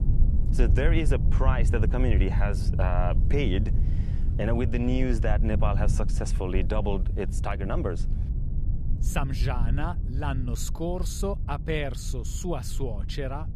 So there is a price that the community has uh, paid and you know, with the news that Nepal has successfully doubled its tiger numbers. Samjana l'anno scorso ha perso sua suocera